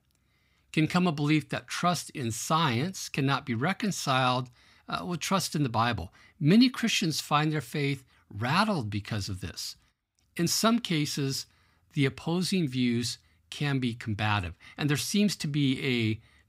can come a belief that trust in science cannot be reconciled uh, with trust in the Bible. Many Christians find their faith rattled because of this. In some cases, the opposing views can be combative and there seems to be a